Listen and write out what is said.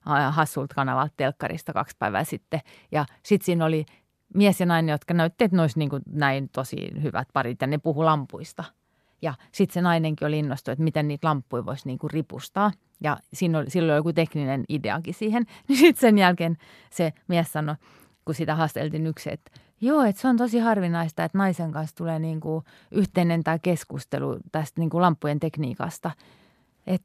hassulta kanavalta telkkarista kaksi päivää sitten. Ja sitten siinä oli mies ja nainen, jotka näytti, että ne olisi niin kuin näin tosi hyvät parit, ja ne puhu lampuista. Ja sitten se nainenkin oli innostunut, että miten niitä lampuja voisi niin kuin ripustaa. Ja sillä oli, oli joku tekninen ideakin siihen. Ja sitten sen jälkeen se mies sanoi, kun sitä haasteltiin yksi, että joo, että se on tosi harvinaista, että naisen kanssa tulee niin kuin yhteinen tämä keskustelu tästä niin kuin lampujen tekniikasta.